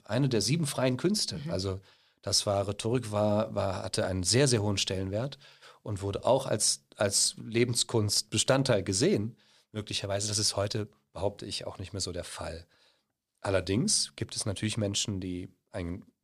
eine der sieben freien Künste. Mhm. Also das war, Rhetorik war, war, hatte einen sehr, sehr hohen Stellenwert und wurde auch als, als Lebenskunstbestandteil gesehen. Möglicherweise, das ist heute, behaupte ich, auch nicht mehr so der Fall. Allerdings gibt es natürlich Menschen, die ein,